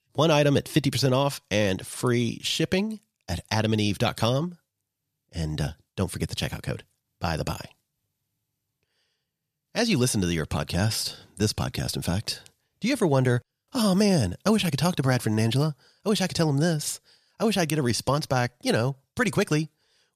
one item at 50% off and free shipping at adamandeve.com. and uh, don't forget the checkout code by the by as you listen to your podcast this podcast in fact do you ever wonder oh man i wish i could talk to bradford and angela i wish i could tell him this i wish i'd get a response back you know pretty quickly